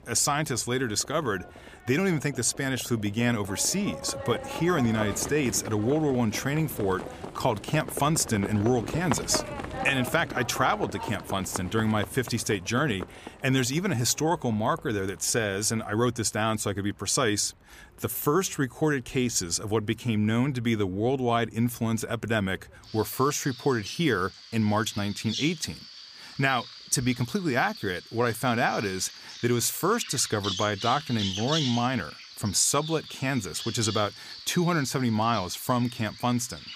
a scientist later discovered they don't even think the Spanish flu began overseas but here in the United States at a World War I training fort called Camp Funston in rural Kansas. And in fact, I traveled to Camp Funston during my 50 state journey, and there's even a historical marker there that says, and I wrote this down so I could be precise, the first recorded cases of what became known to be the worldwide influenza epidemic were first reported here in March 1918. Now, to be completely accurate, what I found out is that it was first discovered by a doctor named Loring Minor. From Sublet, Kansas, which is about 270 miles from Camp Funston.